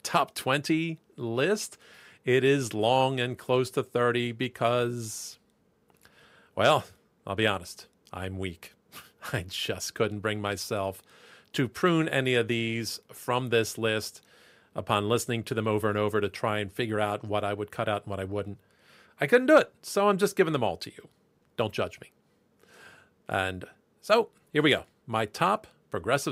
top 20 list. It is long and close to 30 because well, I'll be honest. I'm weak. I just couldn't bring myself to prune any of these from this list upon listening to them over and over to try and figure out what I would cut out and what I wouldn't, I couldn't do it. So I'm just giving them all to you. Don't judge me. And so here we go. My top